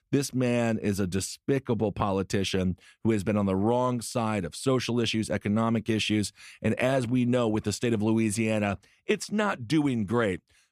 This man is a despicable politician who has been on the wrong side of social issues, economic issues, and as we know with the state of Louisiana, it's not doing great.